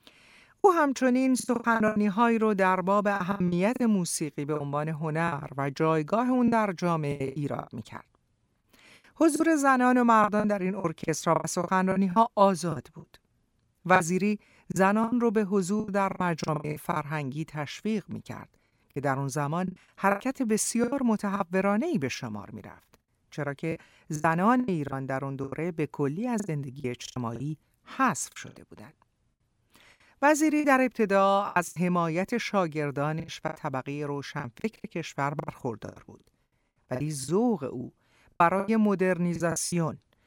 او همچنین هایی رو در باب اهمیت موسیقی به عنوان هنر و جایگاه اون در جامعه ایراد می‌کرد. حضور زنان و مردان در این ارکستر و ها آزاد بود. وزیری زنان رو به حضور در مجامع فرهنگی تشویق می کرد که در اون زمان حرکت بسیار متحورانهی به شمار می رفت. چرا که زنان ایران در اون دوره به کلی از زندگی اجتماعی حذف شده بودند. وزیری در ابتدا از حمایت شاگردانش و طبقه روشنفکر کشور برخوردار بود ولی ذوق او برای مدرنیزاسیون